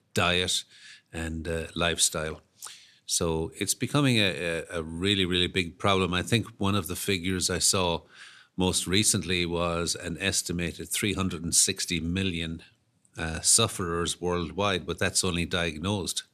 diet and uh, lifestyle. So it's becoming a, a, a really, really big problem. I think one of the figures I saw most recently was an estimated 360 million. Uh, sufferers worldwide, but that's only diagnosed